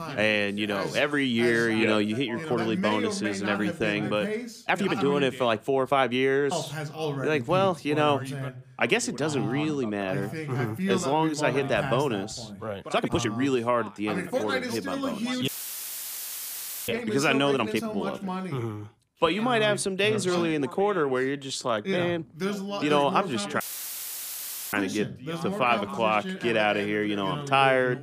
and you know every year you know you hit your quarterly bonuses and everything but after you've been doing it for like four or five years you're like well you know i guess it doesn't really matter mm-hmm. as long as i hit that bonus right so i can push it really hard at the end of the quarter and hit my bonus yeah because i know that i'm capable of it mm-hmm. but you might have some days early in the quarter where you're just like man you know i'm just trying to get to five o'clock get out of here you know i'm tired